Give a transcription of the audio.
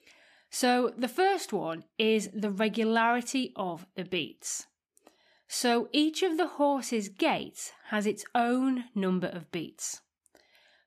So, the first one is the regularity of the beats. So, each of the horse's gaits has its own number of beats.